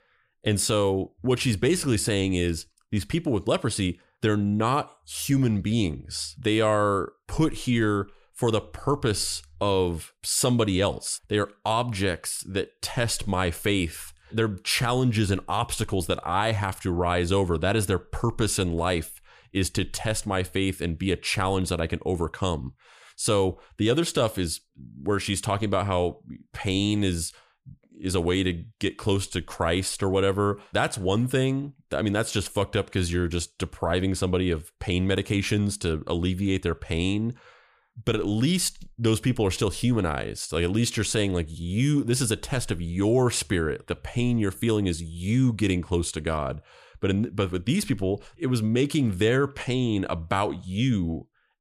and so what she's basically saying is these people with leprosy they're not human beings they are put here for the purpose of somebody else. They're objects that test my faith. They're challenges and obstacles that I have to rise over. That is their purpose in life is to test my faith and be a challenge that I can overcome. So, the other stuff is where she's talking about how pain is is a way to get close to Christ or whatever. That's one thing. I mean, that's just fucked up because you're just depriving somebody of pain medications to alleviate their pain but at least those people are still humanized like at least you're saying like you this is a test of your spirit the pain you're feeling is you getting close to god but in, but with these people it was making their pain about you